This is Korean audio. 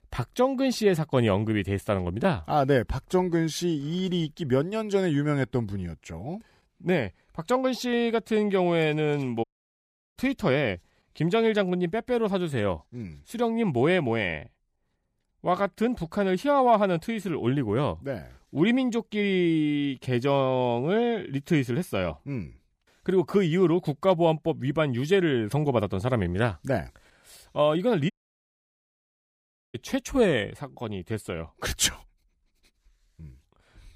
박정근 씨의 사건이 언급이 됐다는 겁니다. 아, 네. 박정근 씨이 일이 있기 몇년 전에 유명했던 분이었죠. 네. 박정근 씨 같은 경우에는 뭐, 트위터에, 김정일 장군님 빼빼로 사주세요. 음. 수령님 뭐해뭐해와 같은 북한을 희화화하는 트윗을 올리고요. 네. 우리민족기 계정을 리트윗을 했어요. 음, 그리고 그 이후로 국가보안법 위반 유죄를 선고받았던 사람입니다. 네. 어, 이건 리트윗으로 세계 최초의 사건이 됐어요. 그렇죠. 음.